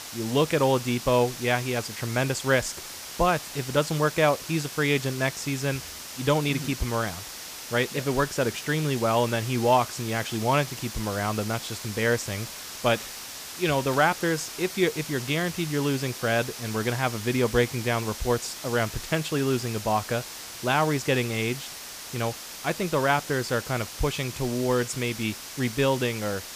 You look at Old Depot. Yeah, he has a tremendous risk. But if it doesn't work out, he's a free agent next season. You don't need mm-hmm. to keep him around, right? Yep. If it works out extremely well, and then he walks, and you actually wanted to keep him around, then that's just embarrassing. But you know, the Raptors—if you—if you're guaranteed you're losing Fred, and we're gonna have a video breaking down reports around potentially losing Ibaka, Lowry's getting aged. You know, I think the Raptors are kind of pushing towards maybe rebuilding or